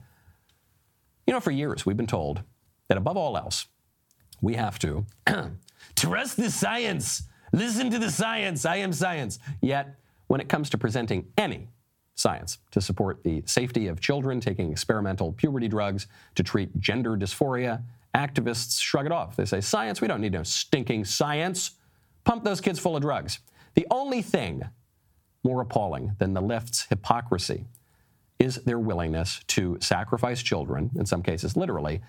You know, for years, we've been told that above all else, we have to trust the science. Listen to the science. I am science. Yet, when it comes to presenting any science to support the safety of children taking experimental puberty drugs to treat gender dysphoria, Activists shrug it off. They say, Science, we don't need no stinking science. Pump those kids full of drugs. The only thing more appalling than the left's hypocrisy is their willingness to sacrifice children, in some cases literally,